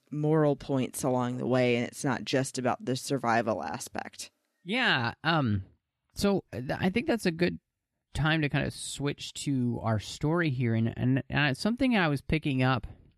moral points along the way and it's not just about the survival aspect yeah um so th- i think that's a good time to kind of switch to our story here and and, and it's something i was picking up